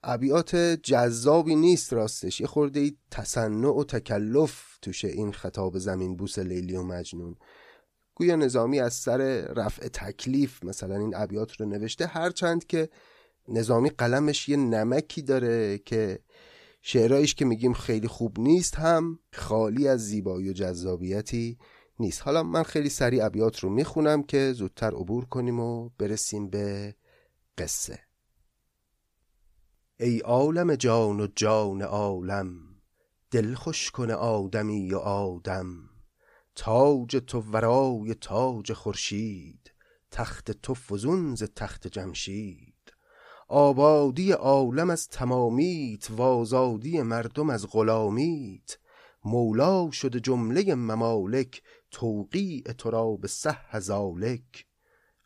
ابیات جذابی نیست راستش یه خورده ای تصنع و تکلف توشه این خطاب زمین بوس لیلی و مجنون گویا نظامی از سر رفع تکلیف مثلا این ابیات رو نوشته هرچند که نظامی قلمش یه نمکی داره که شعراییش که میگیم خیلی خوب نیست هم خالی از زیبایی و جذابیتی نیست حالا من خیلی سری ابیات رو میخونم که زودتر عبور کنیم و برسیم به قصه ای عالم جان و جان عالم دل خوش کن آدمی و آدم تاج تو ورای تاج خورشید تخت تو فزونز تخت جمشید آبادی عالم از تمامیت و آزادی مردم از غلامیت مولا شده جمله ممالک توقیع تو را به صح ذالک